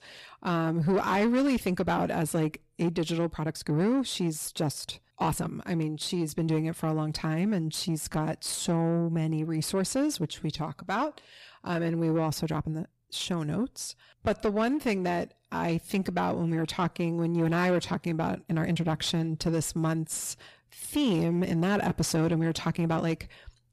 um, who I really think about as like a digital products guru. She's just awesome. I mean, she's been doing it for a long time and she's got so many resources, which we talk about. Um, and we will also drop in the Show notes. But the one thing that I think about when we were talking, when you and I were talking about in our introduction to this month's theme in that episode, and we were talking about like,